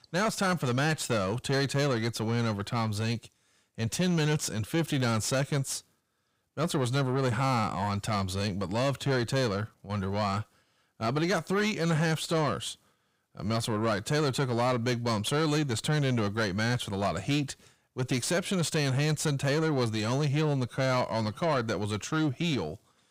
Now it's time for the match, though. Terry Taylor gets a win over Tom Zink in ten minutes and fifty nine seconds. Meltzer was never really high on Tom Zink, but loved Terry Taylor. Wonder why? Uh, but he got three and a half stars. Uh, Meltzer would write: Taylor took a lot of big bumps early. This turned into a great match with a lot of heat. With the exception of Stan Hansen, Taylor was the only heel the on the card that was a true heel.